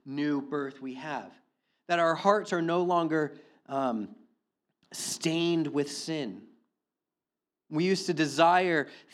new birth we have that our hearts are no longer um, stained with sin. We used to desire